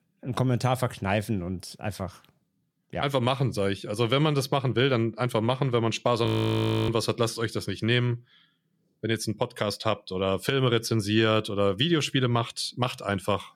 einen Kommentar verkneifen und einfach, ja. Einfach machen, sage ich. Also wenn man das machen will, dann einfach machen. Wenn man Spaß an was hat, lasst euch das nicht nehmen. Wenn ihr jetzt einen Podcast habt oder Filme rezensiert oder Videospiele macht, macht einfach